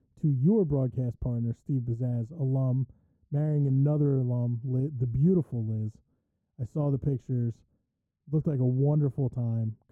to your broadcast partner Steve Bezaz alum marrying another alum liz, the beautiful liz i saw the pictures looked like a wonderful time